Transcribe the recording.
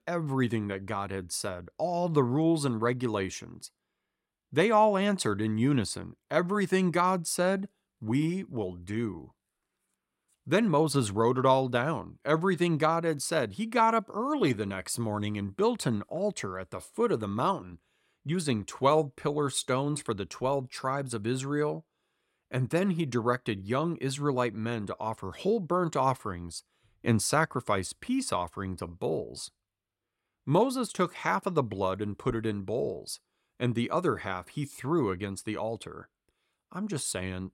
everything that God had said, all the rules and regulations. They all answered in unison everything God said we will do then moses wrote it all down everything god had said he got up early the next morning and built an altar at the foot of the mountain using 12 pillar stones for the 12 tribes of israel and then he directed young israelite men to offer whole burnt offerings and sacrifice peace offerings of bulls moses took half of the blood and put it in bowls and the other half he threw against the altar I'm just saying